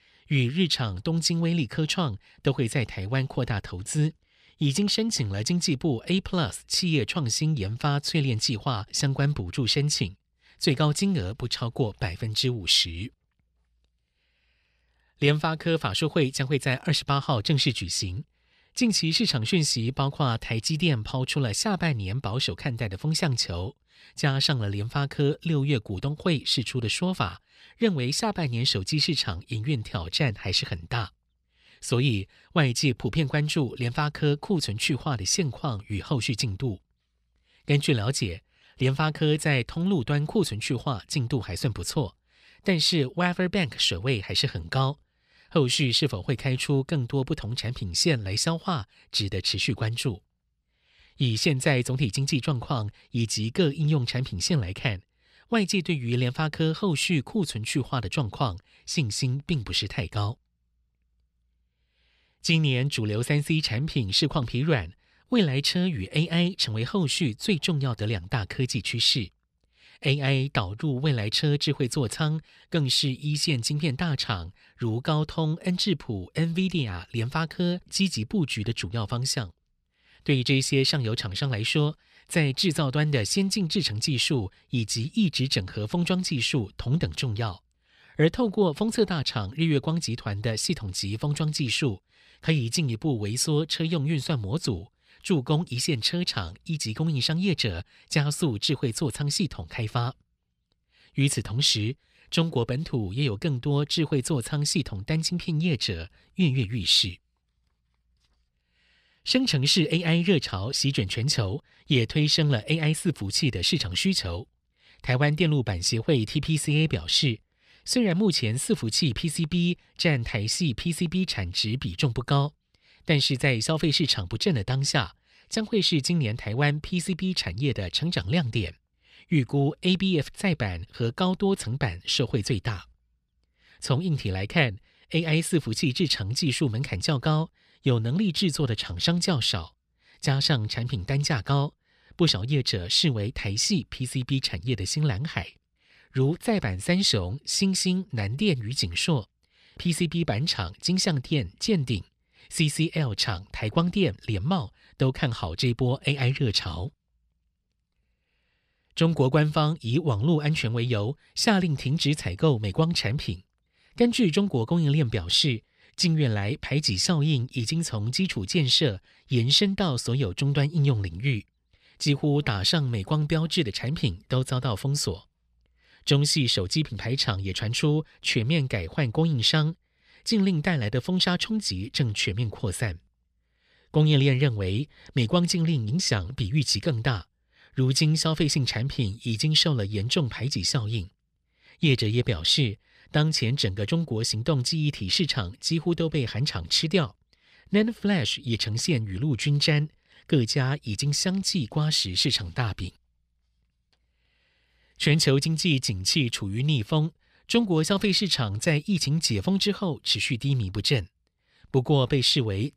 与日厂东京威力科创都会在台湾扩大投资。已经申请了经济部 A Plus 企业创新研发淬炼计划相关补助申请，最高金额不超过百分之五十。联发科法术会将会在二十八号正式举行。近期市场讯息包括台积电抛出了下半年保守看待的风向球，加上了联发科六月股东会释出的说法，认为下半年手机市场营运挑战还是很大。所以，外界普遍关注联发科库存去化的现况与后续进度。根据了解，联发科在通路端库存去化进度还算不错，但是 w a h e r Bank 水位还是很高。后续是否会开出更多不同产品线来消化，值得持续关注。以现在总体经济状况以及各应用产品线来看，外界对于联发科后续库存去化的状况信心并不是太高。今年主流三 C 产品市况疲软，未来车与 AI 成为后续最重要的两大科技趋势。AI 导入未来车智慧座舱，更是一线晶片大厂如高通、恩智浦、NVIDIA、联发科积极布局的主要方向。对于这些上游厂商来说，在制造端的先进制程技术以及一直整合封装技术同等重要。而透过封测大厂日月光集团的系统级封装技术，可以进一步萎缩车用运算模组，助攻一线车厂一级供应商业者加速智慧座舱系统开发。与此同时，中国本土也有更多智慧座舱系统单芯片业者跃跃欲试。生成式 AI 热潮席卷全球，也推升了 AI 四服器的市场需求。台湾电路板协会 TPCA 表示。虽然目前伺服器 PCB 占台系 PCB 产值比重不高，但是在消费市场不振的当下，将会是今年台湾 PCB 产业的成长亮点。预估 ABF 再版和高多层版社会最大。从硬体来看，AI 四伏器制成技术门槛较高，有能力制作的厂商较少，加上产品单价高，不少业者视为台系 PCB 产业的新蓝海。如再版三雄、星星、南电与锦硕、PCB 板厂金相电、建鼎、CCL 厂台光电、联茂都看好这波 AI 热潮。中国官方以网络安全为由，下令停止采购美光产品。根据中国供应链表示，近月来排挤效应已经从基础建设延伸到所有终端应用领域，几乎打上美光标志的产品都遭到封锁。中系手机品牌厂也传出全面改换供应商，禁令带来的封杀冲击正全面扩散。供应链认为美光禁令影响比预期更大，如今消费性产品已经受了严重排挤效应。业者也表示，当前整个中国行动记忆体市场几乎都被韩厂吃掉 n a n Flash 也呈现雨露均沾，各家已经相继瓜食市场大饼。全球经济景气处于逆风，中国消费市场在疫情解封之后持续低迷不振。不过，被视为